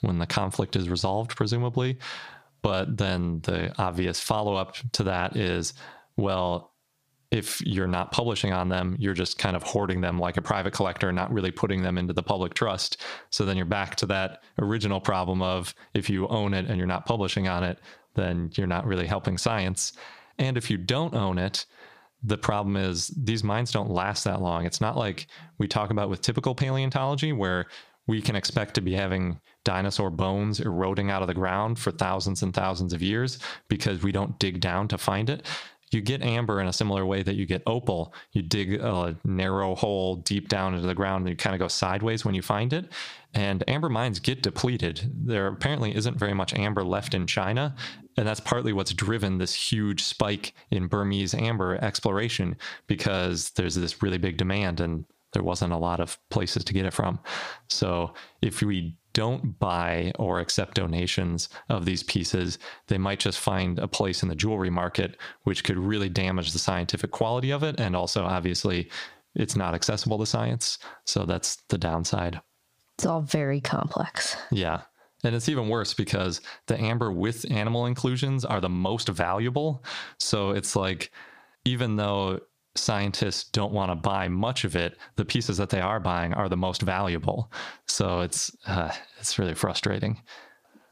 when the conflict is resolved presumably but then the obvious follow up to that is well if you're not publishing on them you're just kind of hoarding them like a private collector not really putting them into the public trust so then you're back to that original problem of if you own it and you're not publishing on it then you're not really helping science and if you don't own it the problem is, these mines don't last that long. It's not like we talk about with typical paleontology, where we can expect to be having dinosaur bones eroding out of the ground for thousands and thousands of years because we don't dig down to find it. You get amber in a similar way that you get opal. You dig a narrow hole deep down into the ground and you kind of go sideways when you find it. And amber mines get depleted. There apparently isn't very much amber left in China. And that's partly what's driven this huge spike in Burmese amber exploration because there's this really big demand and there wasn't a lot of places to get it from. So, if we don't buy or accept donations of these pieces, they might just find a place in the jewelry market, which could really damage the scientific quality of it. And also, obviously, it's not accessible to science. So, that's the downside. It's all very complex. Yeah and it's even worse because the amber with animal inclusions are the most valuable so it's like even though scientists don't want to buy much of it the pieces that they are buying are the most valuable so it's uh, it's really frustrating